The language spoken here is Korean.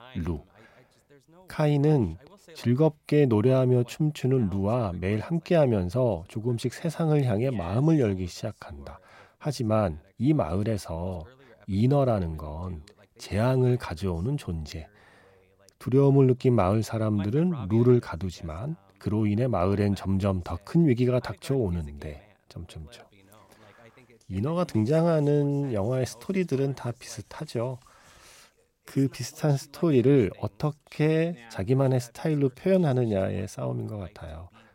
루. 카이는 즐겁게 노래하며 춤추는 루와 매일 함께하면서 조금씩 세상을 향해 마음을 열기 시작한다. 하지만 이 마을에서 인어라는 건 재앙을 가져오는 존재. 두려움을 느낀 마을 사람들은 루를 가두지만 그로 인해 마을엔 점점 더큰 위기가 닥쳐 오는데 점점점. 인어가 등장하는 영화의 스토리들은 다 비슷하죠. 그 비슷한 스토리를 어떻게 자기만의 스타일로 표현하느냐의 싸움인 것 같아요.